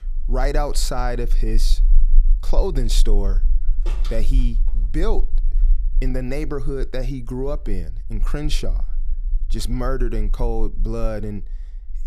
right outside of his clothing store. That he built in the neighborhood that he grew up in in Crenshaw, just murdered in cold blood, and